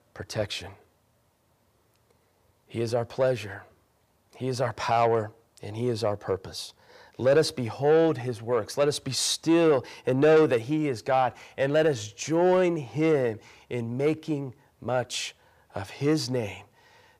protection. He is our pleasure. He is our power and he is our purpose. Let us behold his works. Let us be still and know that he is God and let us join him in making much of his name.